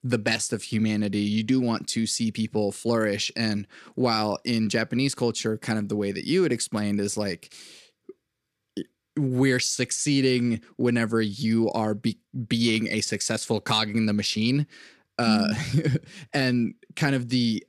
the best of humanity. You do want to see people flourish. And while in Japanese culture, kind of the way that you had explained is like, we're succeeding whenever you are be- being a successful cog in the machine. Mm-hmm. uh And kind of the